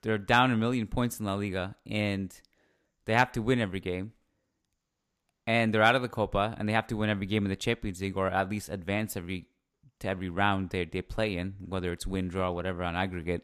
they're down a million points in la liga and they have to win every game and they're out of the copa and they have to win every game in the champions league or at least advance every to every round they, they play in whether it's win draw whatever on